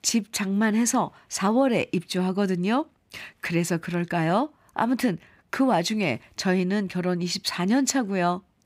집 장만해서 4월에 입주하거든요. 그래서 그럴까요? 아무튼, 그 와중에 저희는 결혼 24년 차고요.